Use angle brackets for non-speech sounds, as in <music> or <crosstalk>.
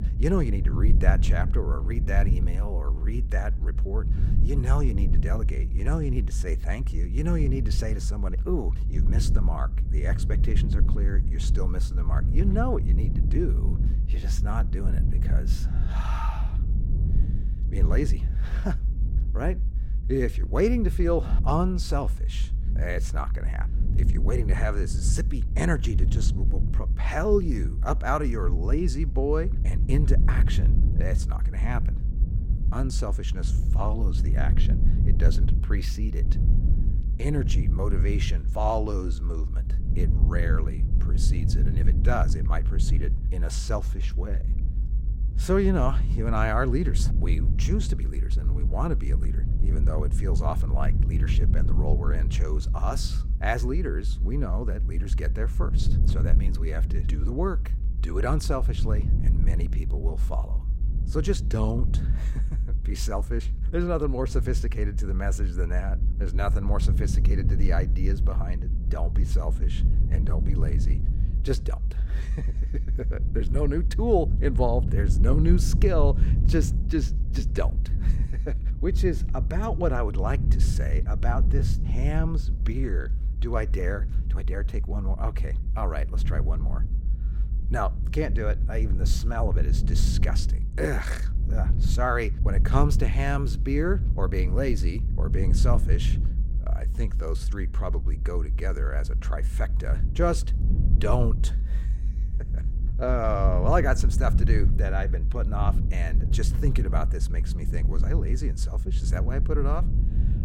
You know you need to read that chapter or read that email or read that report. You know you need to delegate. You know you need to say thank you. You know you need to say to somebody, "Ooh, you've missed the mark. The expectations are clear. You're still missing the mark." You know what you need to do. You're just not doing it because being lazy. <laughs> Right. If you're waiting to feel unselfish, it's not going to happen. If you're waiting to have this zippy energy to just will propel you up out of your lazy boy and into action, that's not going to happen. Unselfishness follows the action; it doesn't precede it. Energy, motivation follows movement; it rarely precedes it. And if it does, it might precede it in a selfish way. So, you know, you and I are leaders. We choose to be leaders and we want to be a leader, even though it feels often like leadership and the role we're in chose us. As leaders, we know that leaders get there first. So that means we have to do the work, do it unselfishly, and many people will follow. So just don't <laughs> be selfish. There's nothing more sophisticated to the message than that. There's nothing more sophisticated to the ideas behind it. Don't be selfish and don't be lazy just don't <laughs> there's no new tool involved there's no new skill just just just don't <laughs> which is about what i would like to say about this hams beer do i dare do i dare take one more okay all right let's try one more no can't do it I, even the smell of it is disgusting ugh, ugh sorry when it comes to hams beer or being lazy or being selfish I think those 3 probably go together as a trifecta. Just don't. <laughs> oh, well I got some stuff to do that I've been putting off and just thinking about this makes me think was I lazy and selfish? Is that why I put it off?